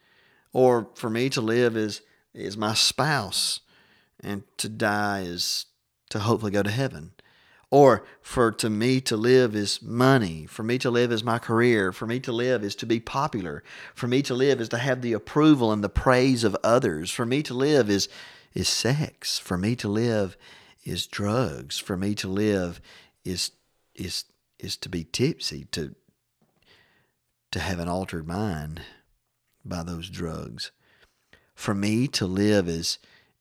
or for me to live is is my spouse and to die is to hopefully go to heaven or for to me to live is money for me to live is my career for me to live is to be popular for me to live is to have the approval and the praise of others for me to live is is sex for me to live is drugs for me to live is is is to be tipsy to to have an altered mind by those drugs for me to live is